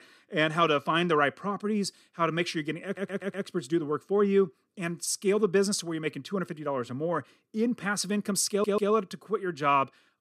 and how to find the right properties, how to make sure you're getting experts to do the work for you and scale the business to where you're making $250 or more in passive income scale it to quit your job